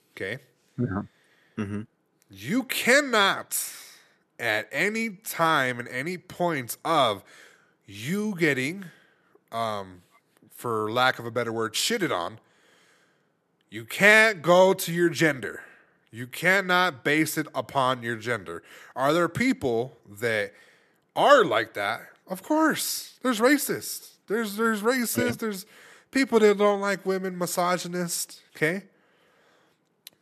Okay. Yeah. Mm-hmm. You cannot at any time and any point of you getting. Um, for lack of a better word, shit it on. You can't go to your gender. You cannot base it upon your gender. Are there people that are like that? Of course. There's racists. There's there's racists. Yeah. There's people that don't like women, misogynists. Okay.